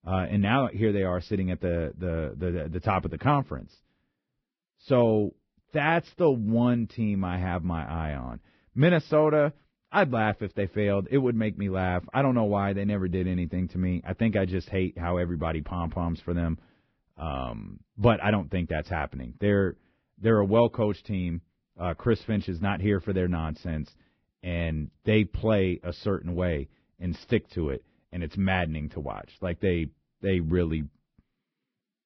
Uh, and now here they are sitting at the, the the the top of the conference, so that's the one team I have my eye on. Minnesota, I'd laugh if they failed; it would make me laugh. I don't know why they never did anything to me. I think I just hate how everybody pom poms for them, um, but I don't think that's happening. They're they're a well coached team. Uh, Chris Finch is not here for their nonsense, and they play a certain way and stick to it. And it's maddening to watch. Like they, they really,